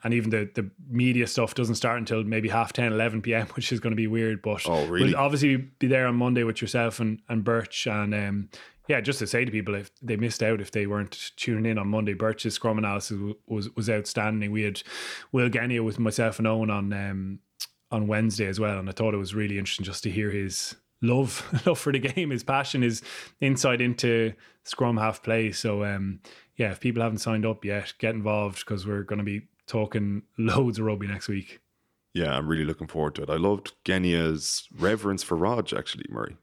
and even the the media stuff doesn't start until maybe half 10 11 p.m which is going to be weird but oh, really? we'll obviously be there on monday with yourself and and birch and um yeah just to say to people if they missed out if they weren't tuning in on monday birch's scrum analysis was was, was outstanding we had will genia with myself and owen on um on wednesday as well and i thought it was really interesting just to hear his love love for the game his passion is insight into scrum half play so um yeah if people haven't signed up yet get involved because we're going to be talking loads of rugby next week yeah i'm really looking forward to it i loved genia's reverence for raj actually murray